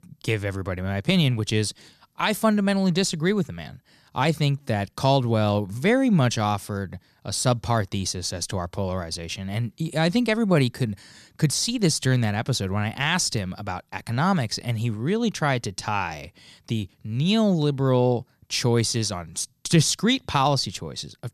give everybody my opinion which is I fundamentally disagree with the man. I think that Caldwell very much offered a subpar thesis as to our polarization, and I think everybody could could see this during that episode when I asked him about economics, and he really tried to tie the neoliberal choices on discrete policy choices of